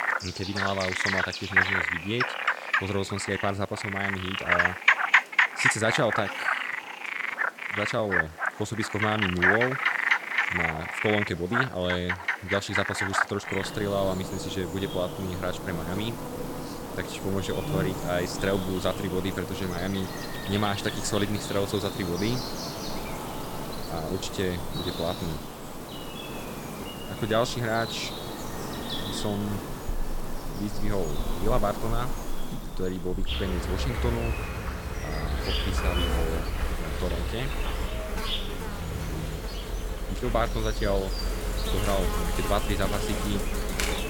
Kevina Lava už som mal taktiež možnosť vidieť. Pozrel som si aj pár zápasov Miami Heat a sice začal tak začal pôsobisko v Miami 0 na, v kolónke vody, ale v ďalších zápasoch už sa trošku rozstrelal a myslím si, že bude platný hráč pre Miami. Taktiež pomôže otvoriť aj strelbu za 3 body, pretože Miami nemá až takých solidných strelcov za 3 body. A určite bude platný. Ako ďalší hráč by som Vyzdvihol villa Bartona, ktorý bol vykúpený z Washingtonu a podpísali ho v Toronte. Will mm. Barton zatiaľ dohral nejaké 2-3 zápasy.